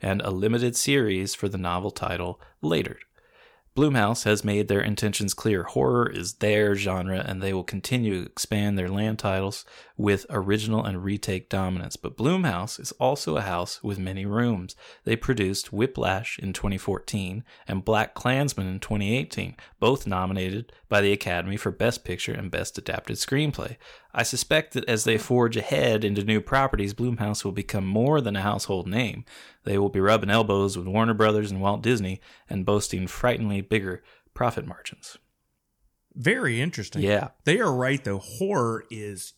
and a limited series for the novel title Later. Blumhouse has made their intentions clear: horror is their genre, and they will continue to expand their land titles with original and retake dominance. But Blumhouse is also a house with many rooms. They produced Whiplash in 2014 and Black Klansman in 2018, both nominated by the Academy for Best Picture and Best Adapted Screenplay. I suspect that as they forge ahead into new properties, Bloomhouse will become more than a household name. They will be rubbing elbows with Warner Brothers and Walt Disney and boasting frighteningly bigger profit margins. Very interesting. Yeah. They are right though. Horror is